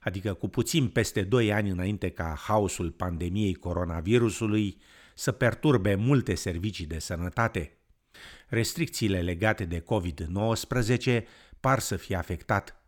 adică cu puțin peste 2 ani înainte ca haosul pandemiei coronavirusului să perturbe multe servicii de sănătate. Restricțiile legate de COVID-19 par să fie afectat